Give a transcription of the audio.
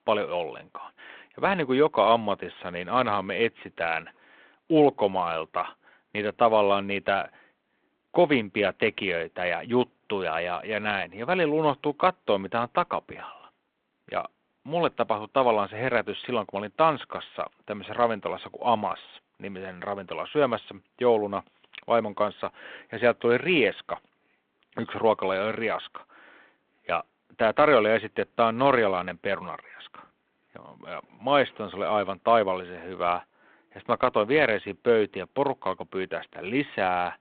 paljon ollenkaan. Ja vähän niin kuin joka ammatissa, niin ainahan me etsitään ulkomailta niitä tavallaan niitä kovimpia tekijöitä ja juttuja ja, ja näin. Ja välillä unohtuu katsoa, mitä on takapihalla mulle tapahtui tavallaan se herätys silloin, kun mä olin Tanskassa tämmöisessä ravintolassa kuin Amas, nimisen ravintola syömässä jouluna vaimon kanssa. Ja sieltä tuli rieska. Yksi ruokalla oli rieska. Ja tämä tarjoilija esitti, että tämä on norjalainen perunarieska. Ja maiston se oli aivan taivallisen hyvää. Ja sitten mä katsoin viereisiä pöytiä ja porukka alkoi pyytää sitä lisää.